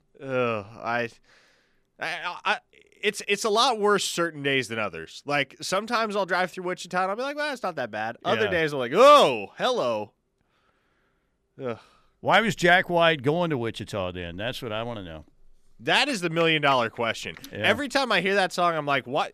Ugh. I, I, I, it's it's a lot worse certain days than others. Like sometimes I'll drive through Wichita and I'll be like, well, it's not that bad. Other yeah. days I'm like, oh, hello. Ugh. Why was Jack White going to Wichita then? That's what I want to know." That is the million-dollar question. Yeah. Every time I hear that song, I'm like,